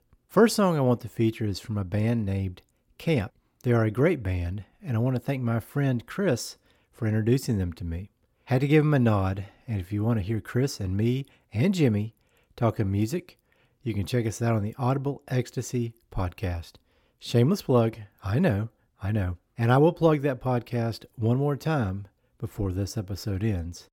first song i want to feature is from a band named camp they are a great band and i want to thank my friend chris for introducing them to me had to give him a nod and if you want to hear chris and me and jimmy talking music you can check us out on the audible ecstasy podcast shameless plug i know i know and i will plug that podcast one more time before this episode ends